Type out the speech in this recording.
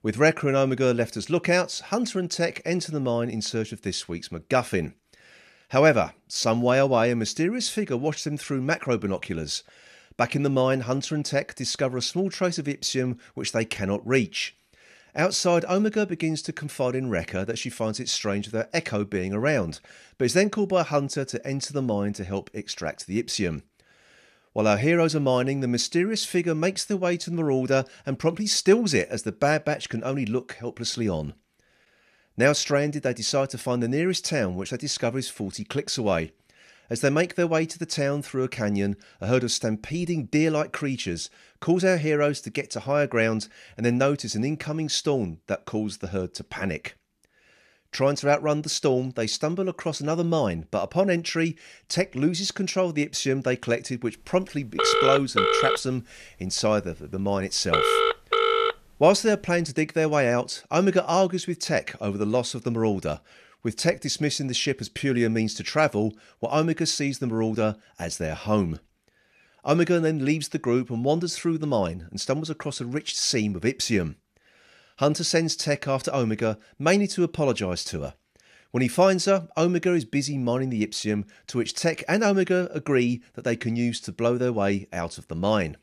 With Recruit and Omega left as lookouts, Hunter and Tech enter the mine in search of this week's McGuffin however some way away a mysterious figure watches them through macro binoculars back in the mine hunter and tech discover a small trace of ipsium which they cannot reach outside omega begins to confide in reka that she finds it strange that echo being around but is then called by hunter to enter the mine to help extract the ipsium while our heroes are mining the mysterious figure makes their way to the marauder and promptly steals it as the bad batch can only look helplessly on now stranded, they decide to find the nearest town which they discover is 40 clicks away. As they make their way to the town through a canyon, a herd of stampeding deer-like creatures calls our heroes to get to higher ground and then notice an incoming storm that caused the herd to panic. Trying to outrun the storm, they stumble across another mine, but upon entry, Tech loses control of the Ipsium they collected which promptly explodes and traps them inside the, the mine itself. Whilst they are planning to dig their way out, Omega argues with Tech over the loss of the Marauder, with Tech dismissing the ship as purely a means to travel, while Omega sees the Marauder as their home. Omega then leaves the group and wanders through the mine and stumbles across a rich seam of Ipsium. Hunter sends Tech after Omega, mainly to apologise to her. When he finds her, Omega is busy mining the Ipsium, to which Tech and Omega agree that they can use to blow their way out of the mine.